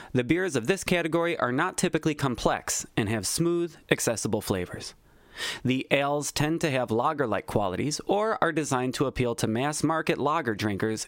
the beers of this category are not typically complex and have smooth, accessible flavors. The ales tend to have lager like qualities or are designed to appeal to mass market lager drinkers